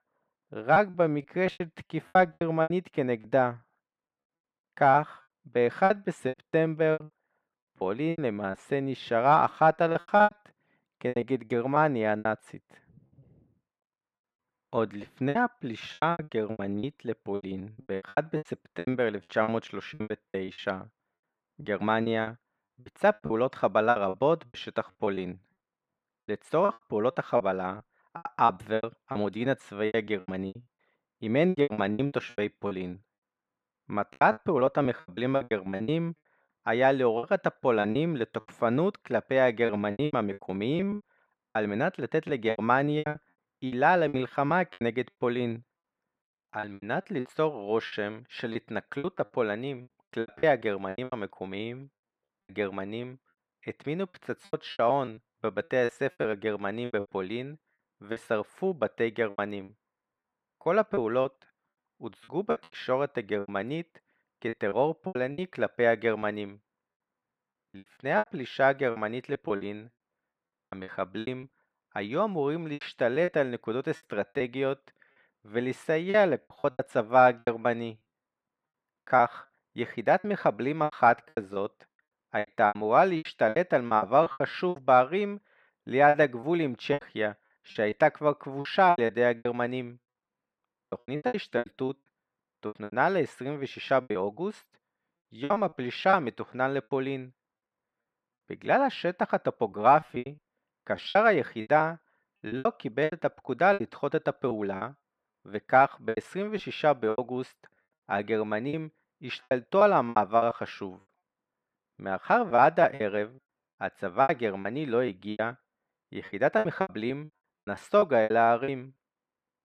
רק במקרה של תקיפה גרמנית כנגדה. כך, ב-1 בספטמבר, פולין למעשה נשארה אחת על אחת כנגד גרמניה הנאצית. עוד לפני הפלישה הגרמנית לפולין, ב-1 בספטמבר 1939, גרמניה, ביצע פעולות חבלה רבות בשטח פולין. לצורך פעולות החבלה, האבבר, המודיעין הצבאי הגרמני, אימן גרמנים תושבי פולין. מטרת פעולות המחבלים הגרמנים היה לעורר את הפולנים לתוקפנות כלפי הגרמנים המקומיים, על מנת לתת לגרמניה עילה למלחמה כנגד פולין. על מנת ליצור רושם של התנכלות הפולנים כלפי הגרמנים המקומיים, הגרמנים הטמינו פצצות שעון בבתי הספר הגרמנים בפולין ושרפו בתי גרמנים. כל הפעולות הוצגו בתקשורת הגרמנית כטרור פולני כלפי הגרמנים. לפני הפלישה הגרמנית לפולין, המחבלים היו אמורים להשתלט על נקודות אסטרטגיות ולסייע לכוחות הצבא הגרמני. כך, יחידת מחבלים אחת כזאת הייתה אמורה להשתלט על מעבר חשוב בערים ליד הגבול עם צ'כיה, שהייתה כבר כבושה על ידי הגרמנים. תוכנית ההשתלטות תוכננה ל-26 באוגוסט, יום הפלישה המתוכנן לפולין. בגלל השטח הטופוגרפי, קשר היחידה לא קיבל את הפקודה לדחות את הפעולה, וכך ב-26 באוגוסט הגרמנים השתלטו על המעבר החשוב. מאחר ועד הערב הצבא הגרמני לא הגיע, יחידת המחבלים נסוגה אל ההרים.